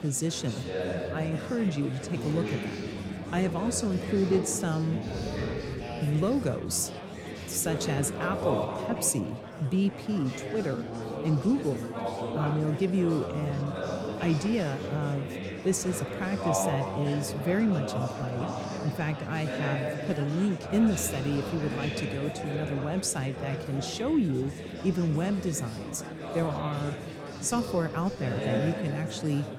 I encourage you to take a look at that. I have also included some logos such as Apple, Pepsi, BP, Twitter, and Google. Um, it'll give you an idea of this is a practice that is very much in play in fact i have put a link in the study if you would like to go to another website that can show you even web designs there are software out there that you can actually